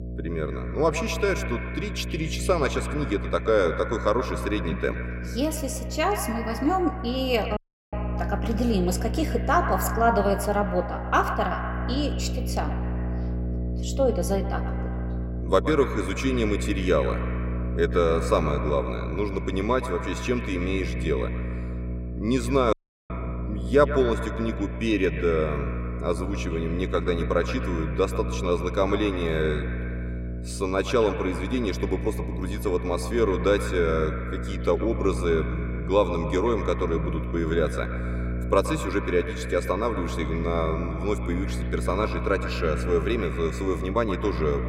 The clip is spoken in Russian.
примерно. Ну вообще считаю, что три 4 часа на час книги это такая такой хороший средний темп. Если сейчас мы возьмем и э, так определим, из каких этапов складывается работа автора и чтеца, что это за этапы будут? Во-первых, изучение материала. Это самое главное. Нужно понимать вообще, с чем ты имеешь дело. Не знаю, я полностью книгу перед озвучиванием никогда не прочитываю. Достаточно ознакомления с началом произведения, чтобы просто погрузиться в атмосферу, дать какие-то образы главным героям, которые будут появляться в процессе уже периодически останавливаешься на вновь появившихся персонажей, тратишь свое время, свое внимание и тоже